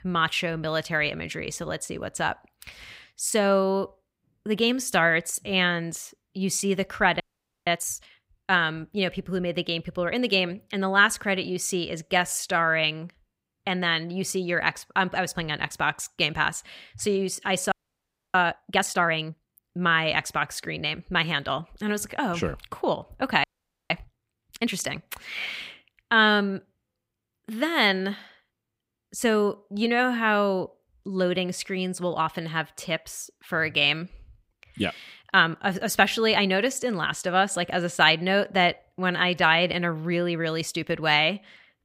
macho military imagery. So let's see what's up. So the game starts and you see the credits, um, you know, people who made the game, people who are in the game, and the last credit you see is guest starring. And then you see your ex- I was playing on Xbox Game Pass, so you. I saw guest starring my Xbox screen name, my handle, and I was like, "Oh, sure. cool, okay, interesting." Um, then, so you know how loading screens will often have tips for a game. Yeah. Um, especially I noticed in Last of Us, like as a side note, that when I died in a really, really stupid way.